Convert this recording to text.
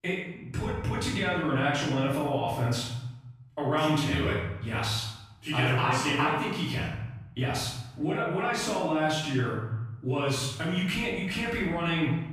it, put put together an actual NFL offense around him. Do it. Yes. If you get I, a receiver? I, I think he can. Yes. What I, what I saw last year was. I mean, you can't you can't be running.